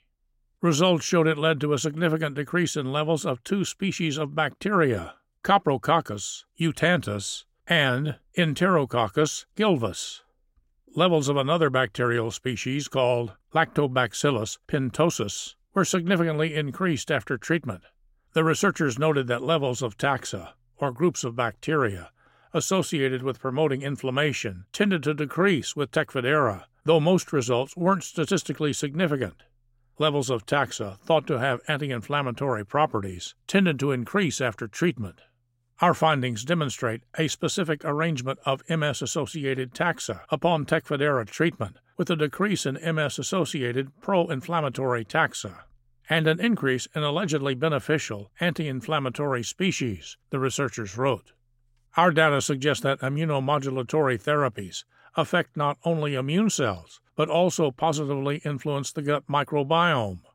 Results showed it led to a significant decrease in levels of two species of bacteria, Coprococcus utantus, and Enterococcus gilvus levels of another bacterial species called Lactobacillus pentosus were significantly increased after treatment. The researchers noted that levels of taxa or groups of bacteria associated with promoting inflammation tended to decrease with Tecfidera, though most results weren't statistically significant. Levels of taxa thought to have anti-inflammatory properties tended to increase after treatment. Our findings demonstrate a specific arrangement of MS-associated taxa upon Tecfidera treatment with a decrease in MS-associated pro-inflammatory taxa and an increase in allegedly beneficial anti-inflammatory species, the researchers wrote. Our data suggests that immunomodulatory therapies affect not only immune cells but also positively influence the gut microbiome,